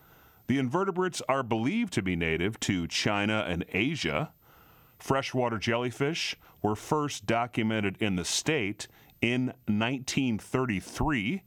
The invertebrates are believed to be native to China and Asia. Freshwater jellyfish were first documented in the state in